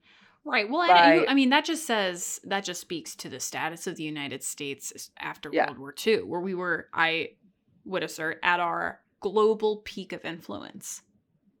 Right. Well, by- and you, I mean, that just says that just speaks to the status of the United States after yeah. World War II, where we were, I would assert, at our global peak of influence